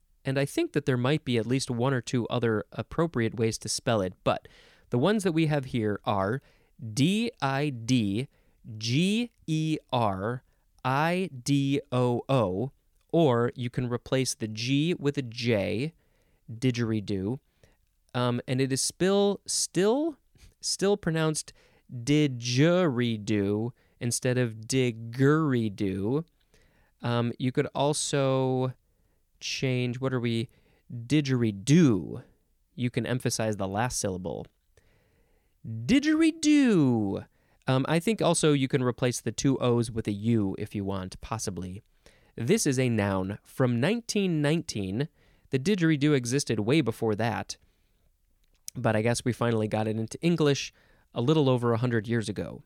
and I think that there might be at least one or two other appropriate ways to spell it. But the ones that we have here are didgeridoo, or you can replace the G with a J, didgeridoo, um, and it is still still still pronounced didgeridoo instead of digeridoo. Um, you could also change what are we didgeridoo you can emphasize the last syllable didgeridoo um, i think also you can replace the two o's with a u if you want possibly this is a noun from 1919 the didgeridoo existed way before that but i guess we finally got it into english a little over a hundred years ago